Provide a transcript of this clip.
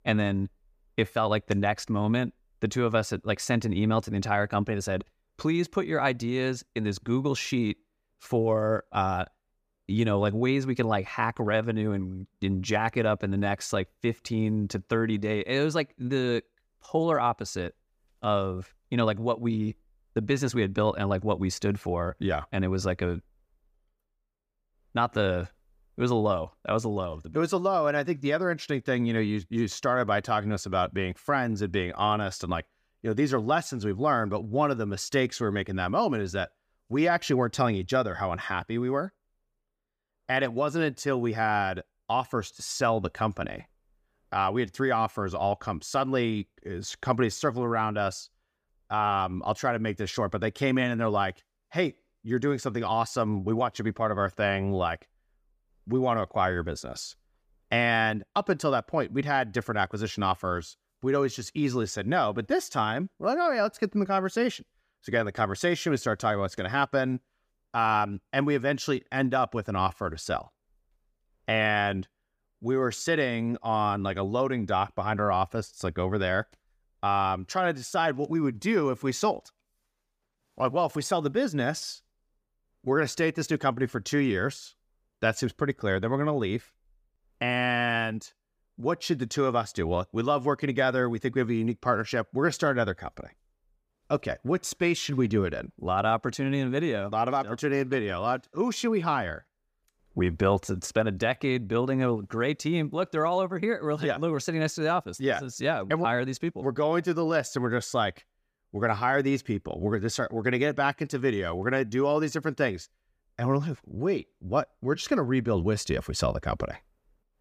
and then it felt like the next moment the two of us had like sent an email to the entire company that said Please put your ideas in this Google sheet for, uh, you know, like ways we can like hack revenue and, and jack it up in the next like 15 to 30 day. It was like the polar opposite of, you know, like what we, the business we had built and like what we stood for. Yeah. And it was like a, not the, it was a low. That was a low. Of the- it was a low. And I think the other interesting thing, you know, you, you started by talking to us about being friends and being honest and like. You know these are lessons we've learned, but one of the mistakes we were making that moment is that we actually weren't telling each other how unhappy we were, and it wasn't until we had offers to sell the company, uh, we had three offers all come suddenly, companies circle around us. Um, I'll try to make this short, but they came in and they're like, "Hey, you're doing something awesome. We want you to be part of our thing. Like, we want to acquire your business." And up until that point, we'd had different acquisition offers. We'd always just easily said no. But this time, we're like, oh, right, yeah, let's get them in the conversation. So we got in the conversation, we start talking about what's going to happen. Um, and we eventually end up with an offer to sell. And we were sitting on like a loading dock behind our office. It's like over there, um, trying to decide what we would do if we sold. Like, well, if we sell the business, we're gonna stay at this new company for two years. That seems pretty clear. Then we're gonna leave. And what should the two of us do? Well, we love working together. We think we have a unique partnership. We're going to start another company. Okay. What space should we do it in? A lot of opportunity in video. A lot of opportunity yeah. in video. A lot of... Who should we hire? We've built and spent a decade building a great team. Look, they're all over here. We're, like, yeah. look, we're sitting next to the office. Yeah. Is, yeah. And hire these people. We're going through the list and we're just like, we're going to hire these people. We're going to start. We're going to get back into video. We're going to do all these different things. And we're like, wait, what? We're just going to rebuild Wistie if we sell the company.